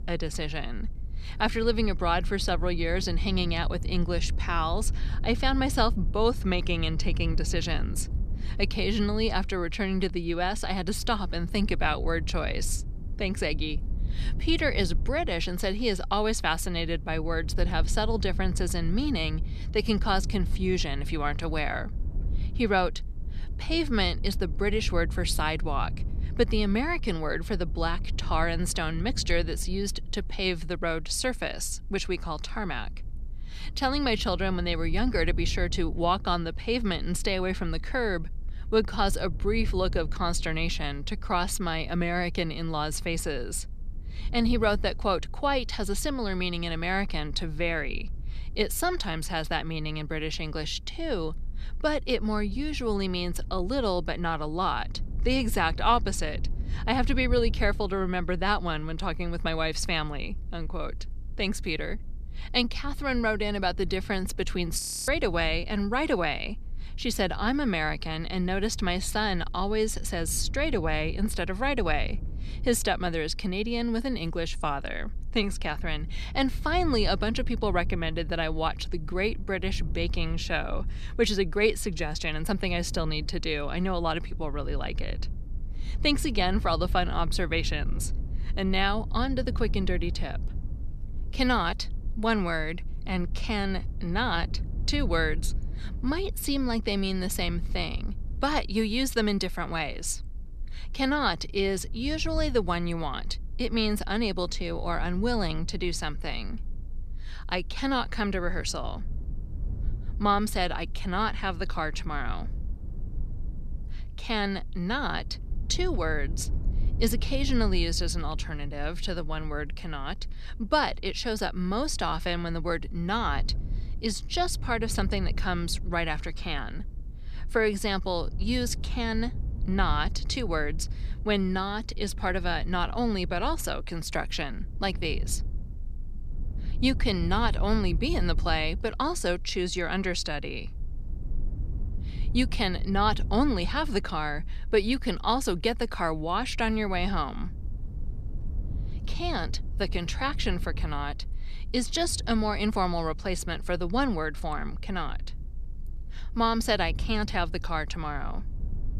a decision. After living abroad for several years and hanging out with English pals, I found myself both making and taking decisions. Occasionally, after returning to the U.S., I had to stop and think about word choice. Thanks, Eggie. Peter is British and said he is always fascinated by words that have subtle differences in meaning that can cause confusion if you aren't aware. He wrote, Pavement is the British word for sidewalk. But the American word for the black tar and stone mixture that's used to pave the road surface, which we call tarmac. Telling my children when they were younger to be sure to walk on the pavement and stay away from the curb would cause a brief look of consternation to cross my American in law's faces. And he wrote that, quote, quite has a similar meaning in American to vary. It sometimes has that meaning in British English, too, but it more usually means a little, but not a lot. The exact opposite. I have to be really careful to remember that one when talking with my wife's family, unquote. Thanks, Peter. And Catherine wrote in about the difference between straightaway and right away. She said I'm American and noticed my son always says straightaway instead of right away. His stepmother is Canadian with an English father. Thanks, Catherine. And finally, a bunch of people recommended that I watch the Great British Baking Show, which is a great suggestion and something I still need to do. I know a lot of people really like it. Thanks again for all the fun observations. And now, on to the quick and dirty tip. Cannot, one word, and can not, two words, might seem like they mean the same thing, but you use them in different ways. Cannot is usually the one you want. It means unable to or unwilling to do something. I cannot come to rehearsal. Mom said I cannot have the car tomorrow. Can not, two words, is occasionally used as an alternative to the one word cannot, but it shows up most often when the word not is just part of something that comes right after can. For example, use can. Not two words when not is part of a not only but also construction, like these. You can not only be in the play, but also choose your understudy. You can not only have the car, but you can also get the car washed on your way home. Can't, the contraction for cannot, is just a more informal replacement for the one word form, cannot. Mom said I can't have the car tomorrow.